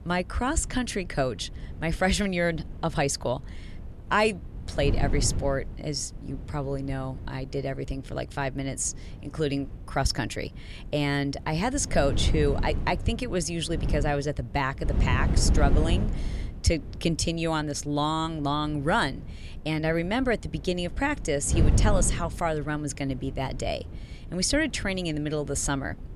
my cross country coach my freshman year of high school. I played every sport, as you probably know. I did everything for like five minutes, including cross country. And I had this coach who I, I think it was usually because I was at the back of the pack struggling to continue on this long long run and i remember at the beginning of practice he would tell us how far the run was going to be that day and we started training in the middle of the summer